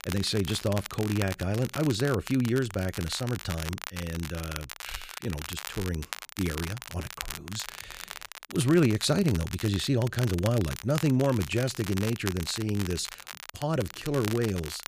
and they say just off kodiak island i was there a few years back in the summertime and uh, you know just touring the area on a cruise it was really exciting though because you see all kinds of wildlife nothing more majestic in nature than seeing this pod of killer whales